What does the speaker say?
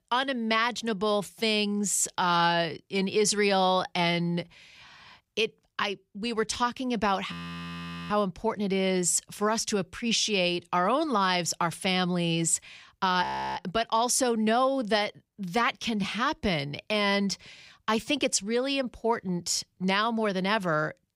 uh, unimaginable things uh, in Israel, and. I, we were talking about how important it is for us to appreciate our own lives, our families, uh, but also know that that can happen. And I think it's really important now more than ever